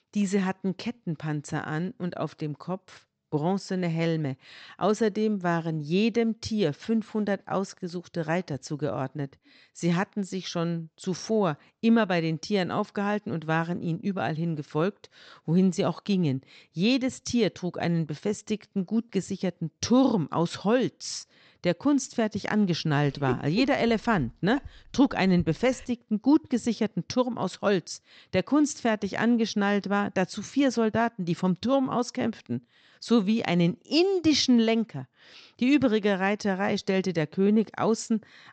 diese hatten Kettenpanzer an und auf dem Kopf bronzene Helme. Außerdem waren jedem Tier 500 ausgesuchte Reiter zugeordnet. Sie hatten sich schon zuvor immer bei den Tieren aufgehalten und waren ihnen überall hin gefolgt, wohin sie auch gingen. Jedes Tier trug einen befestigten, gut gesicherten Turm aus Holz der kunstfertig angeschnallt war. Jeder Elefant ne, trug einen befestigten, gut gesicherten Turm aus Holz, der kunstfertig angeschnallt war, dazu vier Soldaten, die vom Turm auskämpften, sowie einen indischen Lenker. Die übrige Reiterei stellte der König außen